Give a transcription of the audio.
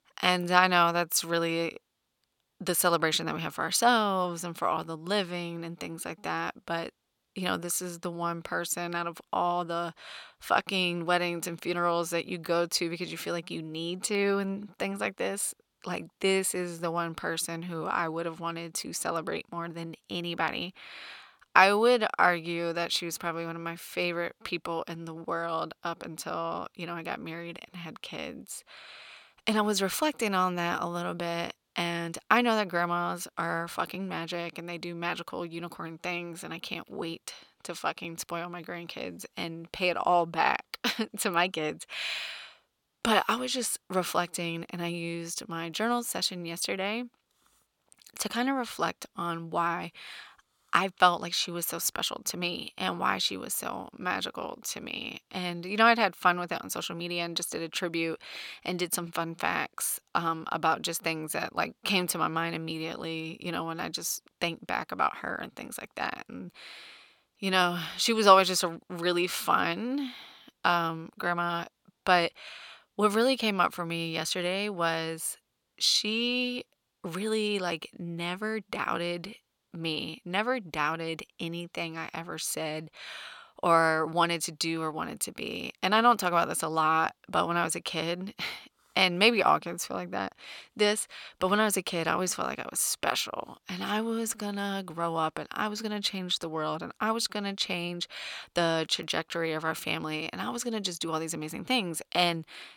And I know that's really the celebration that we have for ourselves and for all the living and things like that. But, you know, this is the one person out of all the fucking weddings and funerals that you go to because you feel like you need to and things like this. Like, this is the one person who I would have wanted to celebrate more than anybody. I would argue that she was probably one of my favorite people in the world up until, you know, I got married and had kids. And I was reflecting on that a little bit. And I know that grandmas are fucking magic and they do magical unicorn things. And I can't wait to fucking spoil my grandkids and pay it all back to my kids but i was just reflecting and i used my journal session yesterday to kind of reflect on why i felt like she was so special to me and why she was so magical to me and you know i'd had fun with it on social media and just did a tribute and did some fun facts um, about just things that like came to my mind immediately you know when i just think back about her and things like that and you know she was always just a really fun um, grandma but what really came up for me yesterday was she really like never doubted me never doubted anything i ever said or wanted to do or wanted to be and i don't talk about this a lot but when i was a kid and maybe all kids feel like that this but when i was a kid i always felt like i was special and i was gonna grow up and i was gonna change the world and i was gonna change the trajectory of our family and i was gonna just do all these amazing things and